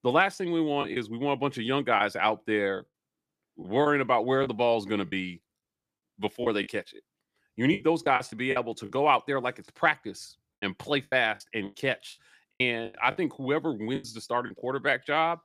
the last thing we want is we want a bunch of young guys out there worrying about where the ball is going to be before they catch it. You need those guys to be able to go out there like it's practice and play fast and catch. And I think whoever wins the starting quarterback job